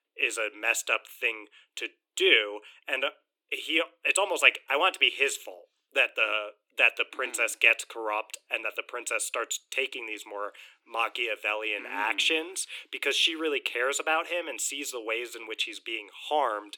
is a messed up thing to do, and he—it's almost like I want it to be his fault that the that the princess mm. gets corrupt and that the princess starts taking these more Machiavellian mm. actions because she really cares about him and sees the ways in which he's being harmed